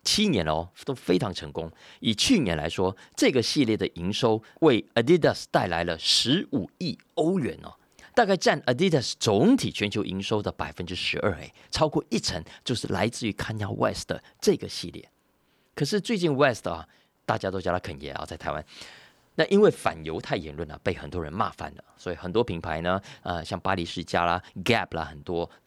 七年了哦，都非常成功。以去年来说，这个系列的营收为 Adidas 带来了十五亿欧元哦，大概占 Adidas 总体全球营收的百分之十二，诶，超过一成就是来自于 k a n y West 的这个系列。可是最近 West 啊，大家都叫他肯爷啊，在台湾，那因为反犹太言论啊，被很多人骂翻了，所以很多品牌呢，呃，像巴黎世家啦、Gap 啦，很多